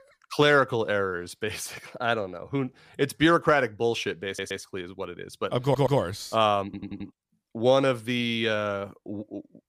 clerical errors basically i don't know who it's bureaucratic bullshit basically is what it is but of course um one of the uh